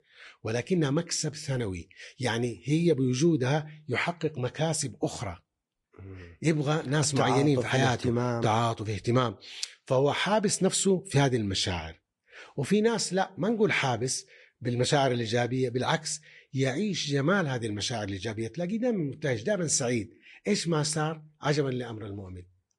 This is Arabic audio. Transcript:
ولكنها مكسب ثانوي يعني هي بوجودها يحقق مكاسب اخرى يبغى ناس معينين في حياته تعاطف في اهتمام فهو حابس نفسه في هذه المشاعر وفي ناس لا ما نقول حابس بالمشاعر الايجابيه بالعكس يعيش جمال هذه المشاعر الايجابيه تلاقيه دائما دا مبتهج دائما سعيد، ايش ما صار عجبا لامر المؤمن،